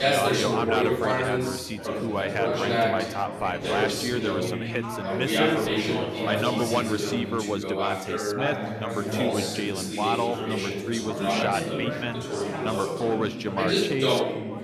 the audio, I'm not afraid to have the receipts of who I had ranked in my top five last year. There were some hits and misses. My number one receiver was Devonte Smith. Number two was Jalen Waddle. Number three was Rashad Bateman. Number four was Jamar Chase.